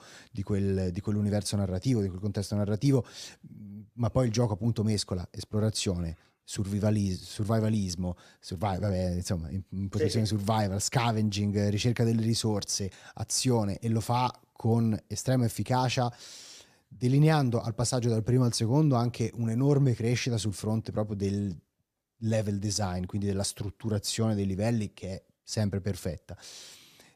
di, quel, di quell'universo narrativo, di quel contesto narrativo. Ma poi il gioco appunto mescola esplorazione, survivalismo, survivalismo survival, vabbè, insomma, in, in posizioni sì. survival, scavenging, ricerca delle risorse, azione, e lo fa con estrema efficacia. Delineando al passaggio dal primo al secondo anche un'enorme crescita sul fronte proprio del. Level design, quindi della strutturazione dei livelli, che è sempre perfetta.